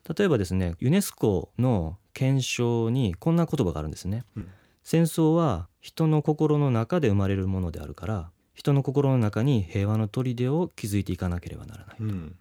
例えばですねユネスコの憲章にこんな言葉があるんですね、うん、戦争は人の心の中で生まれるものであるから人の心の中に平和の砦を築いていかなければならない